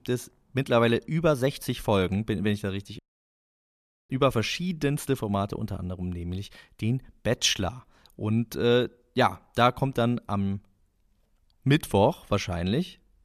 es mittlerweile über 60 Folgen, bin, wenn ich da richtig über verschiedenste Formate, unter anderem nämlich den Bachelor. Und äh, ja, da kommt dann am Mittwoch wahrscheinlich.